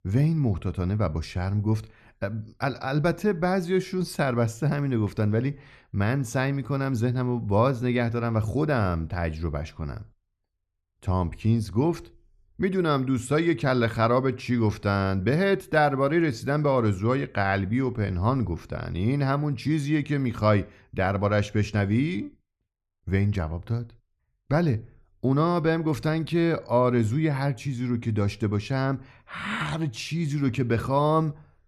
وین محتاطانه و با شرم گفت البته بعضیشون سربسته همینو گفتن ولی من سعی میکنم ذهنمو باز نگه دارم و خودم تجربهش کنم تامپکینز گفت میدونم دوستای کل خراب چی گفتن بهت درباره رسیدن به آرزوهای قلبی و پنهان گفتن این همون چیزیه که میخوای دربارش بشنوی؟ و این جواب داد بله اونا بهم گفتن که آرزوی هر چیزی رو که داشته باشم هر چیزی رو که بخوام